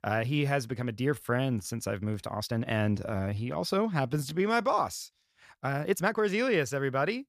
Uh, he has become a dear friend since I've moved to Austin, and uh, he also happens to be my boss. Uh, it's Matt Corzelius, everybody.